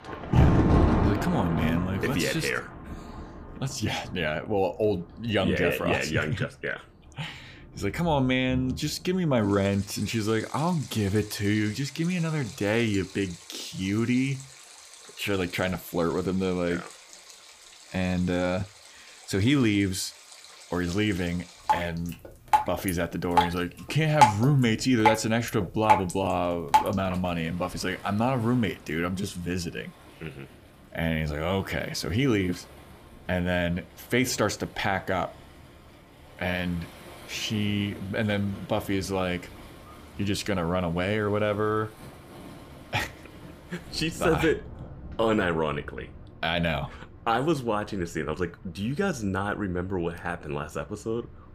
too yeah he's like come on man like if let's he had just, hair that's yeah yeah well old young yeah, jeff ross yeah, young Jeff yeah he's like come on man just give me my rent and she's like i'll give it to you just give me another day you big cutie She's like trying to flirt with him they like yeah. and uh so he leaves or he's leaving and buffy's at the door and he's like you can't have roommates either that's an extra blah blah blah amount of money and buffy's like i'm not a roommate dude i'm just visiting mm-hmm. and he's like okay so he leaves and then faith starts to pack up and she and then buffy is like you're just gonna run away or whatever she but, says it unironically i know I was watching the scene. I was like, "Do you guys not remember what happened last episode